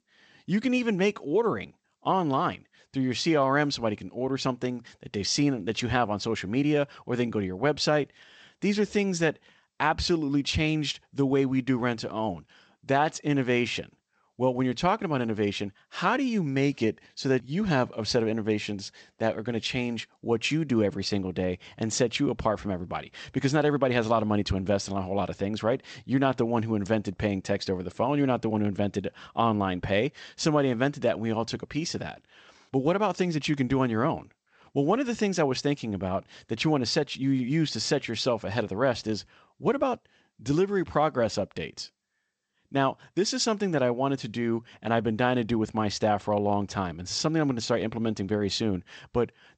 You can even make ordering online through your CRM. Somebody can order something that they've seen that you have on social media or they can go to your website. These are things that absolutely changed the way we do rent to own. That's innovation. Well, when you're talking about innovation, how do you make it so that you have a set of innovations that are going to change what you do every single day and set you apart from everybody? Because not everybody has a lot of money to invest in a whole lot of things, right? You're not the one who invented paying text over the phone. You're not the one who invented online pay. Somebody invented that and we all took a piece of that. But what about things that you can do on your own? Well, one of the things I was thinking about that you want to set you use to set yourself ahead of the rest is what about delivery progress updates? Now, this is something that I wanted to do and I've been dying to do with my staff for a long time. And it's something I'm going to start implementing very soon. But